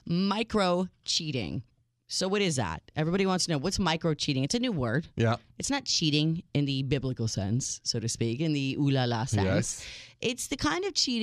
micro cheating so what is that everybody wants to know what's micro-cheating it's a new word yeah it's not cheating in the biblical sense so to speak in the ooh-la-la sense yes. it's the kind of